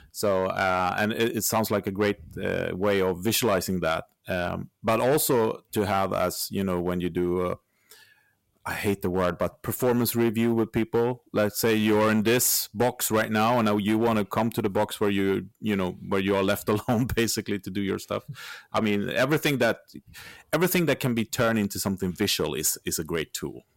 so uh, and it, it sounds like a great uh, way of visualizing that um, but also to have as you know when you do uh, I hate the word but performance review with people let's say you are in this box right now and now you want to come to the box where you you know where you are left alone basically to do your stuff I mean everything that everything that can be turned into something visual is is a great tool